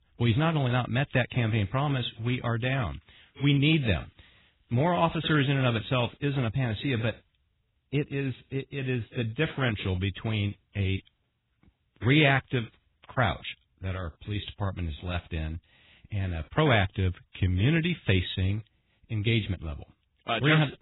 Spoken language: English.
Well, he's not only not met that campaign promise, we are down. We need them. More officers in and of itself isn't a panacea, but it is it, it is the differential between a reactive crouch that our police department is left in and a proactive community facing engagement level. Uh, James,